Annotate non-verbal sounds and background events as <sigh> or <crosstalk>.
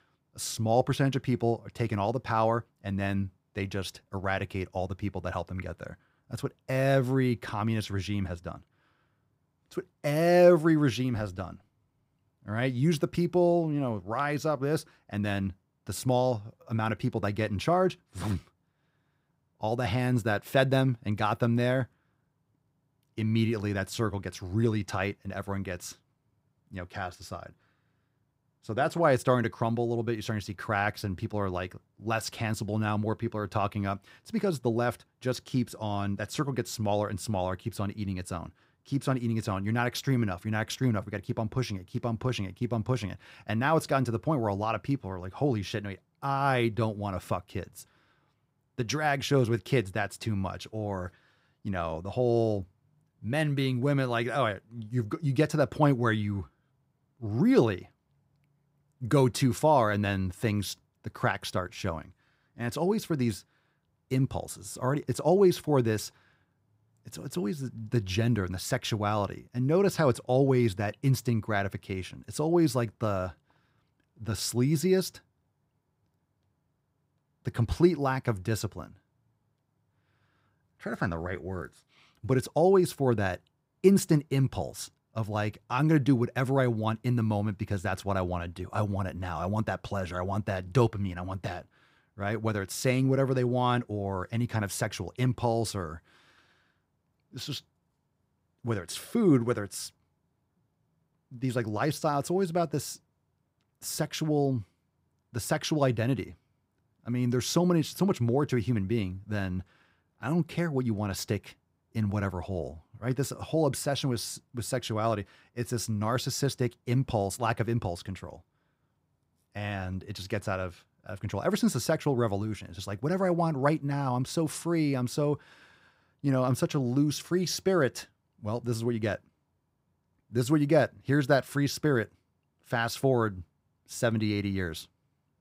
small percentage of people are taking all the power, and then they just eradicate all the people that help them get there. That's what every communist regime has done. That's what every regime has done all right use the people you know rise up this and then the small amount of people that get in charge <laughs> all the hands that fed them and got them there immediately that circle gets really tight and everyone gets you know cast aside so that's why it's starting to crumble a little bit you're starting to see cracks and people are like less cancelable now more people are talking up it's because the left just keeps on that circle gets smaller and smaller keeps on eating its own keeps on eating its own you're not extreme enough you're not extreme enough we gotta keep on pushing it keep on pushing it keep on pushing it and now it's gotten to the point where a lot of people are like holy shit no, i don't want to fuck kids the drag shows with kids that's too much or you know the whole men being women like oh you've, you get to that point where you really go too far and then things the cracks start showing and it's always for these impulses it's already it's always for this it's it's always the gender and the sexuality and notice how it's always that instant gratification. It's always like the the sleaziest, the complete lack of discipline. Try to find the right words, but it's always for that instant impulse of like I'm gonna do whatever I want in the moment because that's what I want to do. I want it now. I want that pleasure. I want that dopamine. I want that, right? Whether it's saying whatever they want or any kind of sexual impulse or this just whether it's food whether it's these like lifestyle it's always about this sexual the sexual identity I mean there's so many so much more to a human being than I don't care what you want to stick in whatever hole right this whole obsession with with sexuality it's this narcissistic impulse lack of impulse control and it just gets out of out of control ever since the sexual revolution it's just like whatever I want right now I'm so free I'm so. You know, I'm such a loose free spirit. Well, this is what you get. This is what you get. Here's that free spirit. Fast forward 70, 80 years,